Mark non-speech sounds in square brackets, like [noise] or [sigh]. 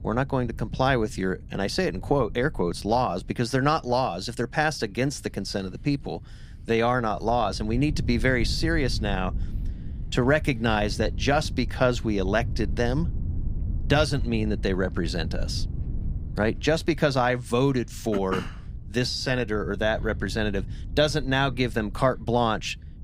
We're not going to comply with your." And I say it in quote air quotes laws because they're not laws if they're passed against the consent of the people, they are not laws, and we need to be very serious now. To recognize that just because we elected them doesn't mean that they represent us, right? Just because I voted for [clears throat] this senator or that representative doesn't now give them carte blanche